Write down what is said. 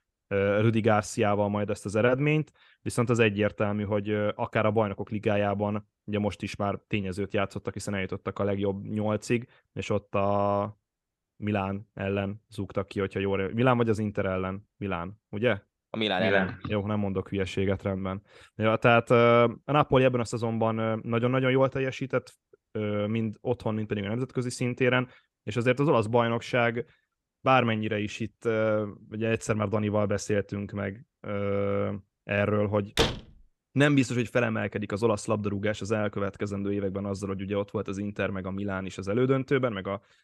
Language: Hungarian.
Rudi majd ezt az eredményt, viszont az egyértelmű, hogy akár a Bajnokok Ligájában ugye most is már tényezőt játszottak, hiszen eljutottak a legjobb nyolcig, és ott a Milán ellen zúgtak ki, hogyha jó Milán vagy az Inter ellen? Milán, ugye? A Milán, Milán. ellen. Jó, nem mondok hülyeséget rendben. Ja, tehát a Napoli ebben a szezonban nagyon-nagyon jól teljesített, mind otthon, mind pedig a nemzetközi szintéren, és azért az olasz bajnokság bármennyire is itt, ugye egyszer már Danival beszéltünk meg erről, hogy nem biztos, hogy felemelkedik az olasz labdarúgás az elkövetkezendő években azzal, hogy ugye ott volt az Inter, meg a Milán is az elődöntőben, meg a